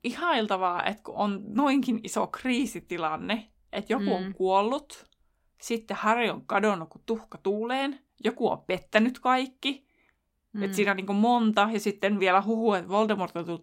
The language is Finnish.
ihailtavaa, että kun on noinkin iso kriisitilanne, että joku mm. on kuollut, sitten harjo on kadonnut kun tuhka tuuleen, joku on pettänyt kaikki. Mm. Että siinä on niin kuin monta. Ja sitten vielä huhu, että Voldemort on tullut